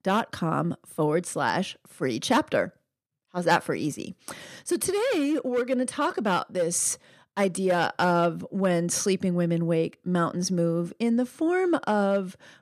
forward slash free chapter. How's that for easy? So today we're going to talk about this idea of when sleeping women wake, mountains move in the form of